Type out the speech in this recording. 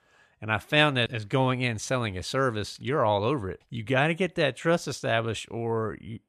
And I found that as going in selling a service, you're all over it. You got to get that trust established or